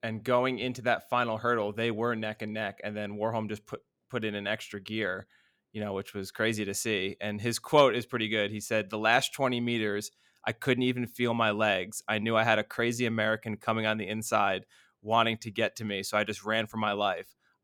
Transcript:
and going into that final hurdle, they were neck and neck and then Warholm just put put in an extra gear, you know, which was crazy to see. And his quote is pretty good. He said, "The last 20 meters, I couldn't even feel my legs. I knew I had a crazy American coming on the inside wanting to get to me, so I just ran for my life.